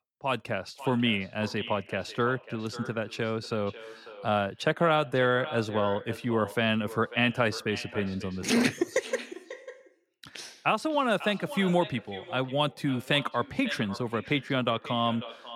podcast for me as a podcaster to listen to that show. So. Uh check her out there as well if you are a fan of her anti-space opinions on this. I also want to thank a few more people. I want to thank our patrons over at patreon.com